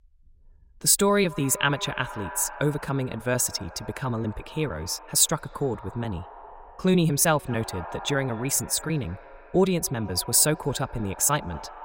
The story of these amateur athletes overcoming adversity to become Olympic heroes has struck a chord with many. Clooney himself noted that during a recent screening, audience members were so caught up in the excitement